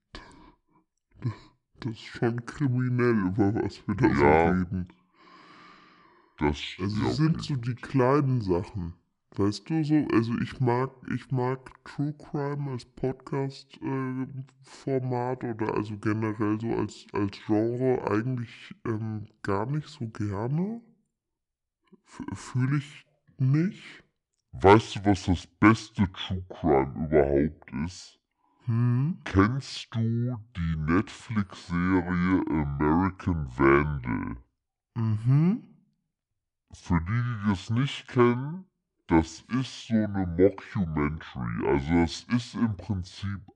das ist schon kriminell, über was wir da ja, so reden. Das, also, es ja, sind okay, so gut. die kleinen Sachen. Weißt du so? Also ich mag, ich mag True Crime als Podcast-Format äh, oder also generell so als, als Genre eigentlich ähm, gar nicht so gerne. Fühle ich nicht. Weißt du, was das beste True Crime überhaupt ist? Hm? Kennst du die Netflix-Serie American Vandal? Mhm. Für die, die das nicht kennen, das ist so eine Mockumentary. Also, das ist im Prinzip